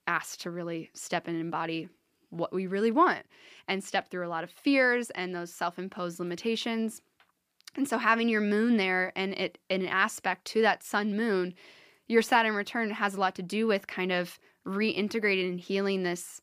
asked to really step in and embody what we really want and step through a lot of fears and those self-imposed limitations and so having your moon there and it in an aspect to that sun Moon, your Saturn return has a lot to do with kind of reintegrating and healing this